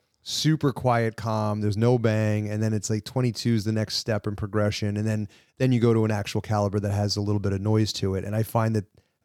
super quiet, calm, there's no bang. And then it's like 22 is the next step in progression. And then, then you go to an actual caliber that has a little bit of noise to it. And I find that